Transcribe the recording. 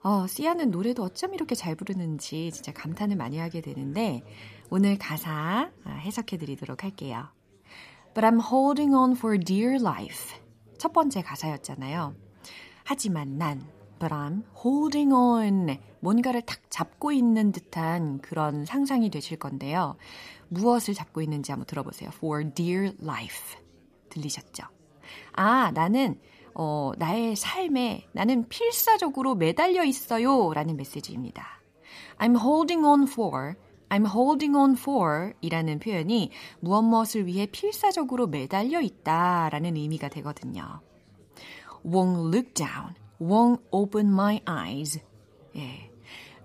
씨아는 어, 노래도 어쩜 이렇게 잘 부르는지 진짜 감탄을 많이 하게 되는데 오늘 가사 해석해 드리도록 할게요. But I'm holding on for dear life. 첫 번째 가사였잖아요. 하지만 난 but I'm holding on. 뭔가를 탁 잡고 있는 듯한 그런 상상이 되실 건데요. 무엇을 잡고 있는지 한번 들어보세요. For dear life. 들리셨죠? 아, 나는, 어, 나의 삶에 나는 필사적으로 매달려 있어요. 라는 메시지입니다. I'm holding on for. I'm holding on for. 이라는 표현이 무엇 무엇을 위해 필사적으로 매달려 있다. 라는 의미가 되거든요. Won't look down. Won't open my eyes. 예.